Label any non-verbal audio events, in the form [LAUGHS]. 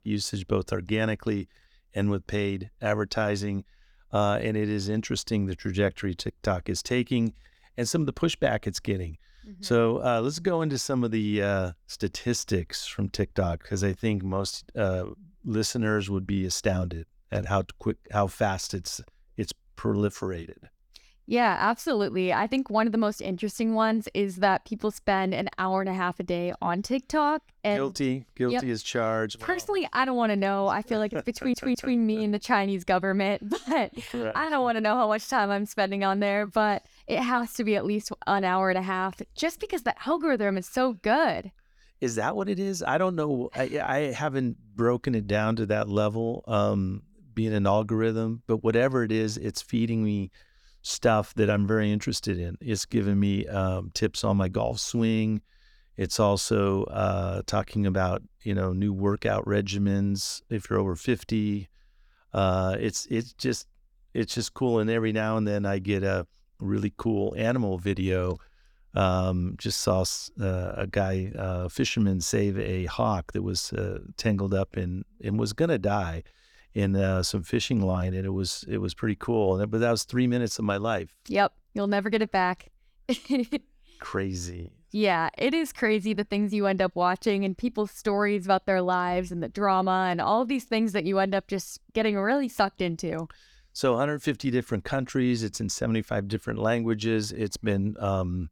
usage, both organically and with paid advertising. Uh, and it is interesting the trajectory tiktok is taking and some of the pushback it's getting mm-hmm. so uh, let's go into some of the uh, statistics from tiktok because i think most uh, listeners would be astounded at how quick how fast it's it's proliferated yeah, absolutely. I think one of the most interesting ones is that people spend an hour and a half a day on TikTok. And, Guilty. Guilty yep. is charged. Wow. Personally, I don't want to know. I feel like it's between [LAUGHS] me and the Chinese government, but right. I don't want to know how much time I'm spending on there. But it has to be at least an hour and a half just because the algorithm is so good. Is that what it is? I don't know. I, I haven't broken it down to that level, um, being an algorithm, but whatever it is, it's feeding me. Stuff that I'm very interested in. It's giving me um, tips on my golf swing. It's also uh, talking about you know new workout regimens if you're over 50. Uh, it's, it's, just, it's just cool. And every now and then I get a really cool animal video. Um, just saw uh, a guy, a uh, fisherman, save a hawk that was uh, tangled up and in, in was going to die in uh, some fishing line and it was it was pretty cool And it, but that was three minutes of my life yep you'll never get it back [LAUGHS] crazy yeah it is crazy the things you end up watching and people's stories about their lives and the drama and all these things that you end up just getting really sucked into so 150 different countries it's in 75 different languages it's been um